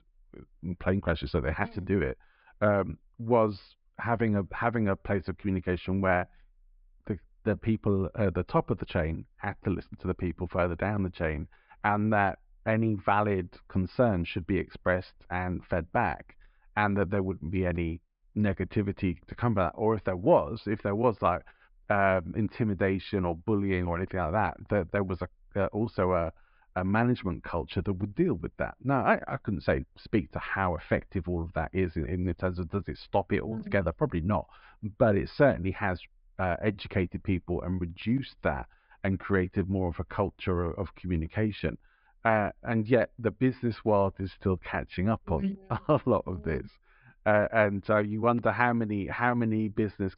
plane crashes, so they had mm-hmm. to do it um, was having a having a place of communication where the the people at the top of the chain had to listen to the people further down the chain and that any valid concern should be expressed and fed back and that there wouldn't be any negativity to come that, or if there was if there was like um, intimidation or bullying or anything like that that there was a, uh, also a a management culture that would deal with that. Now, I, I couldn't say speak to how effective all of that is in, in terms of does it stop it altogether? Mm-hmm. Probably not, but it certainly has uh, educated people and reduced that and created more of a culture of, of communication. Uh, and yet, the business world is still catching up on mm-hmm. a lot of this. Uh, and uh, you wonder how many how many business